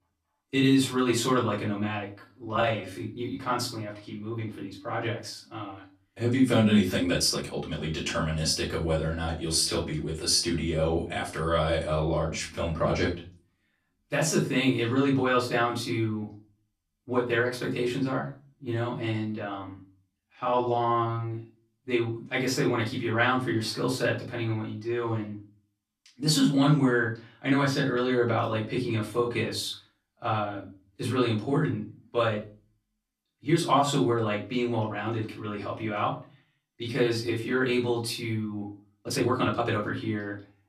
it is really sort of like a nomadic life. You, you constantly have to keep moving for these projects. Uh, have you found anything that's like ultimately deterministic of whether or not you'll still be with a studio after a, a large film project? That's the thing. It really boils down to what their expectations are, you know, and, um, how long they? I guess they want to keep you around for your skill set, depending on what you do. And this is one where I know I said earlier about like picking a focus uh, is really important. But here's also where like being well-rounded could really help you out because if you're able to, let's say, work on a puppet over here